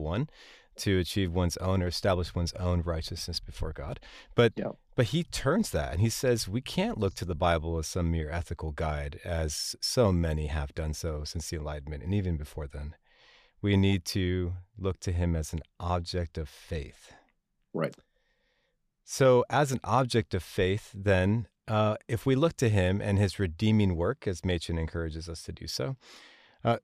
one. To achieve one's own or establish one's own righteousness before God, but yeah. but He turns that and He says we can't look to the Bible as some mere ethical guide, as so many have done so since the Enlightenment and even before then. We need to look to Him as an object of faith, right? So, as an object of faith, then, uh, if we look to Him and His redeeming work, as Machen encourages us to do so, uh,